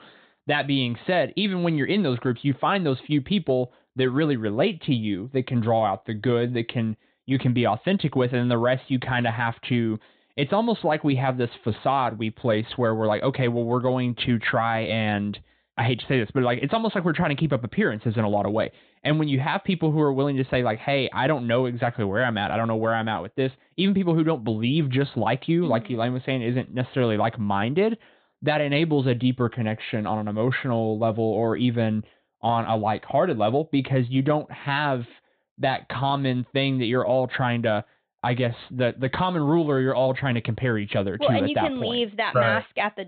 that being said, even when you're in those groups, you find those few people that really relate to you, that can draw out the good, that can you can be authentic with, and the rest you kind of have to, it's almost like we have this facade we place where we're like, okay, well, we're going to try and I hate to say this, but like it's almost like we're trying to keep up appearances in a lot of way. And when you have people who are willing to say, like, hey, I don't know exactly where I'm at, I don't know where I'm at with this, even people who don't believe just like you, mm-hmm. like Elaine was saying, isn't necessarily like-minded, that enables a deeper connection on an emotional level or even on a like-hearted level, because you don't have that common thing that you're all trying to. I guess the the common ruler you're all trying to compare each other well, to. and at you that can point. leave that right. mask at the